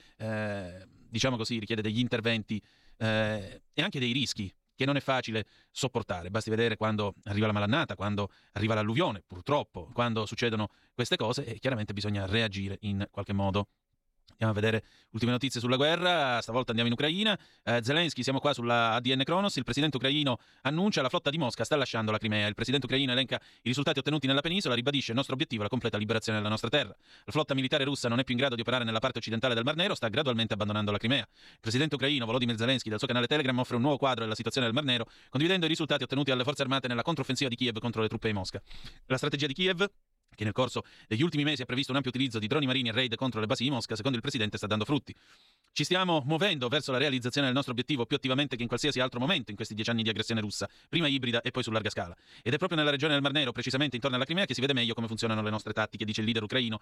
diciamo così, richiede degli interventi eh, e anche dei rischi, che non è facile sopportare. Basti vedere quando arriva la malannata, quando arriva l'alluvione, purtroppo, quando succedono queste cose e chiaramente bisogna reagire in qualche modo. Andiamo a vedere ultime notizie sulla guerra. Stavolta andiamo in Ucraina. Uh, Zelensky, siamo qua sulla ADN Kronos. Il presidente ucraino annuncia la flotta di Mosca sta lasciando la Crimea, il presidente ucraino elenca i risultati ottenuti nella penisola, ribadisce il nostro obiettivo è la completa liberazione della nostra terra. La flotta militare russa non è più in grado di operare nella parte occidentale del Mar Nero, sta gradualmente abbandonando la Crimea. Il presidente ucraino, Volodymyr Zelensky, dal suo canale Telegram, offre un nuovo quadro della situazione del Mar Nero, condividendo i risultati ottenuti dalle forze armate nella controffensiva di Kiev contro le truppe in Mosca. La strategia di Kiev che nel corso degli ultimi mesi ha previsto un ampio utilizzo di droni marini e raid contro le basi di Mosca, secondo il Presidente sta dando frutti. Ci stiamo muovendo verso la realizzazione del nostro obiettivo più attivamente che in qualsiasi altro momento in questi dieci anni di aggressione russa, prima ibrida e poi su larga scala. Ed è proprio nella regione del Mar Nero, precisamente intorno alla Crimea, che si vede meglio come funzionano le nostre tattiche, dice il leader ucraino,